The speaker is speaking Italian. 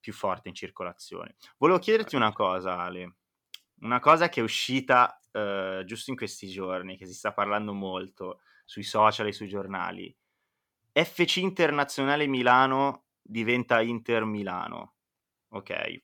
più forte in circolazione. Volevo chiederti una cosa, Ale, una cosa che è uscita eh, giusto in questi giorni, che si sta parlando molto sui social e sui giornali. FC Internazionale Milano diventa Inter Milano. Ok,